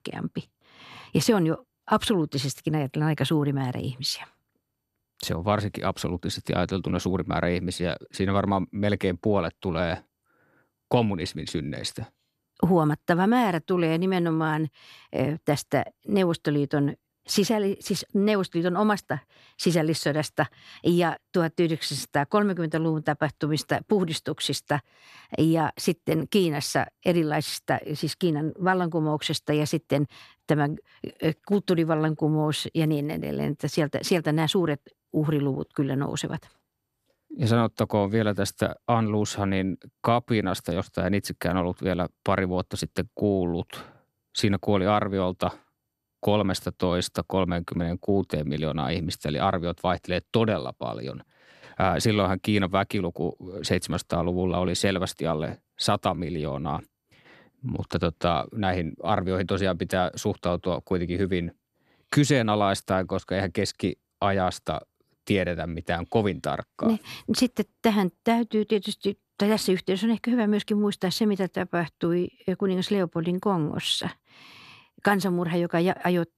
Ja se on jo absoluuttisestikin ajatellen aika suuri määrä ihmisiä. Se on varsinkin absoluuttisesti ajateltuna suuri määrä ihmisiä. Siinä varmaan melkein puolet tulee kommunismin synneistä. Huomattava määrä tulee nimenomaan tästä Neuvostoliiton Sisälli, siis Neuvostoliiton omasta sisällissodasta ja 1930-luvun tapahtumista puhdistuksista ja sitten Kiinassa erilaisista, siis Kiinan vallankumouksesta ja sitten tämä kulttuurivallankumous ja niin edelleen, Että sieltä, sieltä, nämä suuret uhriluvut kyllä nousevat. Ja sanottakoon vielä tästä An Lushanin kapinasta, josta en itsekään ollut vielä pari vuotta sitten kuullut. Siinä kuoli arviolta 13-36 miljoonaa ihmistä, eli arviot vaihtelevat todella paljon. Silloinhan Kiinan väkiluku 700-luvulla oli selvästi alle 100 miljoonaa, mutta tota, näihin arvioihin tosiaan pitää suhtautua kuitenkin hyvin kyseenalaistaan, koska eihän keskiajasta tiedetä mitään kovin tarkkaa. Sitten tähän täytyy tietysti, tai tässä yhteydessä on ehkä hyvä myöskin muistaa se, mitä tapahtui kuningas Leopoldin Kongossa. Kansanmurha, joka